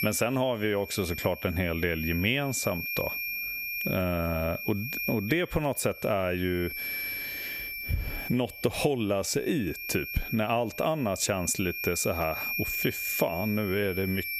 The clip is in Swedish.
Men sen har vi ju också såklart en hel del gemensamt. Då. Uh, och, och det på något sätt är ju något att hålla sig i. typ. När allt annat känns lite så här. Oh, fy fan, nu är det